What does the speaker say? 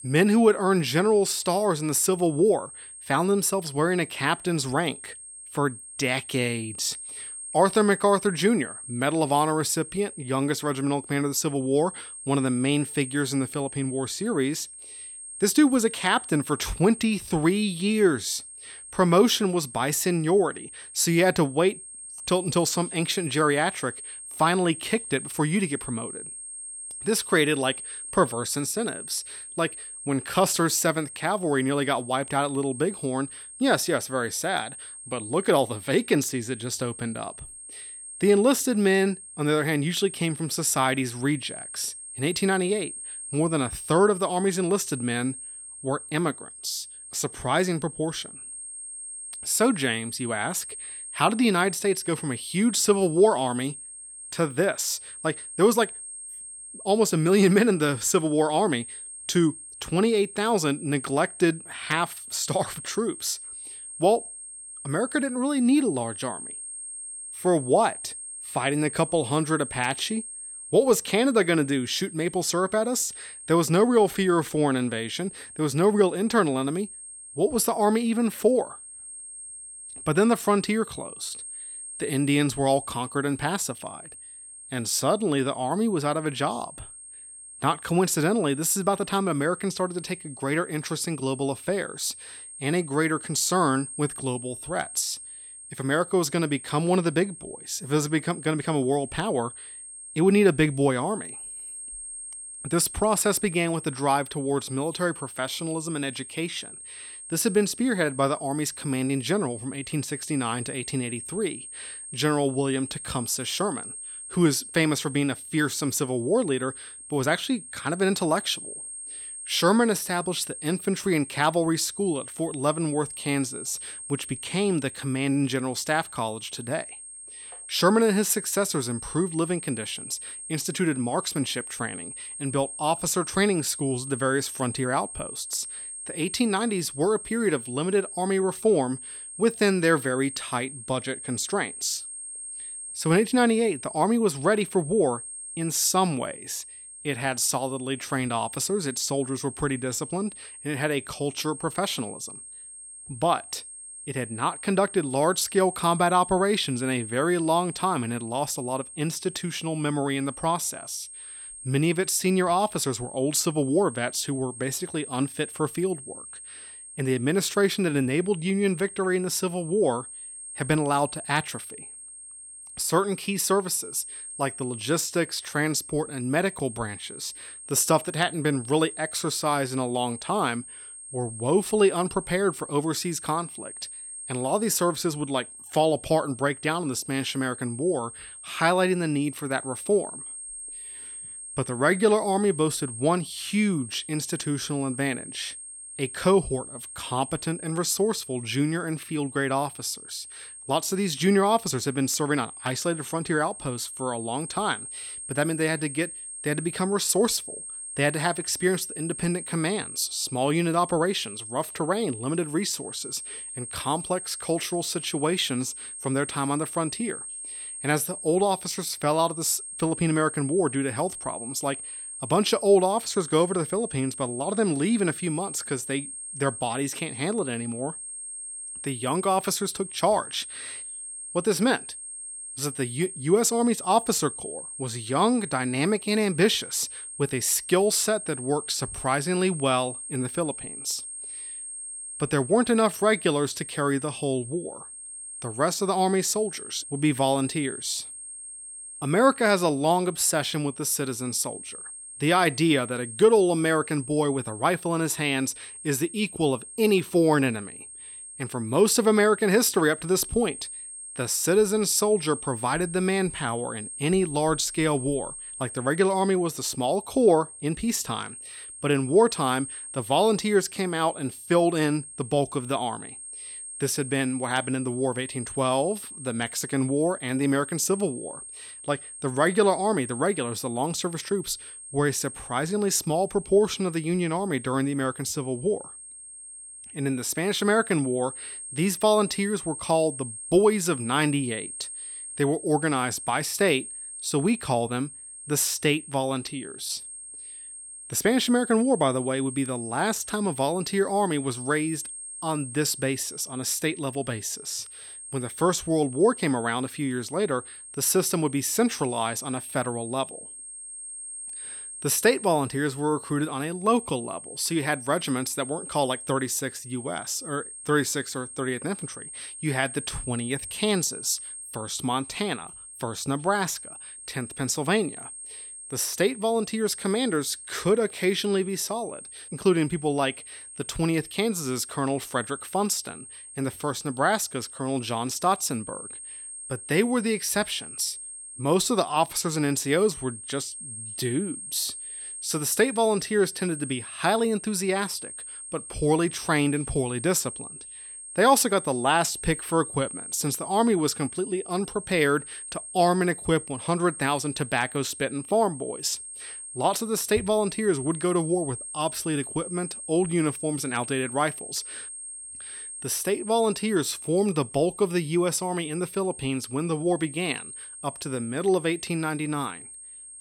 Men who had earned general stars in the Civil War found themselves wearing a captain's rank for decades. Arthur MacArthur Jr., Medal of Honor recipient, youngest regimental commander of the Civil War, one of the main figures in the Philippine War series. This dude was a captain for 23 years. Promotion was by seniority, so you had to wait till, until some ancient geriatric finally kicked it for you to get promoted. This created like perverse incentives. Like when Custer's 7th Cavalry nearly got wiped out at Little Bighorn, yes, yes, very sad, but look at all the vacancies that just opened up. The enlisted men, on the other hand, usually came from society's rejects. In 1898, more than a third of the Army's enlisted men were immigrants, a surprising proportion. So, James, you ask, how did the United States go from a huge Civil War army to this? Like, there was like Almost a million men in the Civil War Army to 28,000 neglected, half starved troops. Well, America didn't really need a large army. For what? Fighting a couple hundred Apache? What was Canada going to do? Shoot maple syrup at us? There was no real fear of foreign invasion. There was no real internal enemy. What was the army even for? But then the frontier closed. The Indians were all conquered and pacified. And suddenly the army was out of a job. Not coincidentally, this is about the time that Americans started to take a greater interest in global affairs and a greater concern with global threats. If America was going to become one of the big boys, if it was going to become a world power, it would need a big boy army. This process began with the drive towards military professionalism and education. This had been spearheaded by the army's commanding general from 1869 to 1883, General William Tecumseh Sherman. Who is famous for being a fearsome Civil War leader, but was actually kind of an intellectual? Sherman established the Infantry and Cavalry School at Fort Leavenworth, Kansas, which became the Command and General Staff College today. Sherman and his successors improved living conditions, instituted marksmanship training, and built officer training schools at the various frontier outposts. The 1890s were a period of limited Army reform within their very tight budget constraints. So in 1898, the Army was ready for war in some ways. It had solidly trained officers, its soldiers were pretty disciplined, and it had a culture of professionalism. But it had not conducted large-scale combat operations in a very long time and had lost a lot of institutional memory in the process. Many of its senior officers were old Civil War vets who were basically unfit for field work. And the administration that enabled Union victory in the Civil War had been allowed to atrophy. Certain key services, like the logistics, transport, and medical branches, the stuff that hadn't been really exercised in a long time, were woefully unprepared for overseas conflict. And a lot of these services would like fall apart and break down in the Spanish-American War, highlighting the need for that reform. But the regular army boasted one huge institutional advantage a cohort of competent and resourceful junior and field grade officers lots of these junior officers had been serving on isolated frontier outposts for a long time but that meant they had to get they had to become resourceful they had to have experience with independent commands small unit operations rough terrain limited resources and complex cultural situations from their time on the frontier and as the old officers fell out of the philippine american war due to health problems like a bunch of old officers go over to the Philippines, but a lot of them leave in a few months because their bodies can't handle it anymore. The young officers took charge. What this meant was that the U- U.S. Army's officer corps was young, dynamic, and ambitious with a skill set that worked surprisingly well in the Philippines. But there weren't enough regulars to carry the whole war. The rest of the Army's soldiers would be volunteers. America has a long obsession with the citizen soldier. The idea that a good old American boy with a rifle in his hands is the equal of any foreign enemy. And for most of American history up to this point, the citizen soldier provided the manpower in any large scale war, like the regular army was the small corps in peacetime. But in wartime, the volunteers came out and filled in the bulk of the army. This had been what happened in the War of 1812, the Mexican War, and the American Civil War. Like the regular army, the regulars, the long service troops, were a surprisingly small proportion of the Union Army during the American Civil War. And in the Spanish American War, these volunteers were called the Boys of 98. They were organized by state, so we call them the state volunteers. The Spanish American War, by the way, would be the last time a volunteer army was raised. On this basis, on a state level basis. When the First World War came around a few years later, the system would be centralized on a federal level. The state volunteers were recruited on a local level, so you had regiments that weren't called like 36th U.S., or 36th or 30th Infantry. You had the 20th Kansas, 1st Montana, 1st Nebraska, 10th Pennsylvania. The State Volunteers commanders could occasionally be solid, including people like the 20th Kansas's Colonel Frederick Funston and the 1st Nebraska's Colonel John Stotzenberg, but they were the exceptions. Most of the officers and NCOs were just dudes. So the state volunteers tended to be highly enthusiastic, but poorly trained and poorly disciplined. They also got the last pick for equipment, since the Army was completely unprepared to arm and equip 100,000 tobacco spit and farm boys. Lots of the state volunteers would go to war with obsolete equipment, old uniforms, and outdated rifles. The state volunteers formed the bulk of the U.S. Army in the Philippines when the war began, up to the middle of 1899.